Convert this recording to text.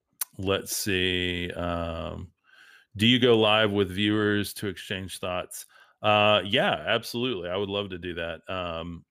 let's see um, do you go live with viewers to exchange thoughts uh yeah, absolutely. I would love to do that. Um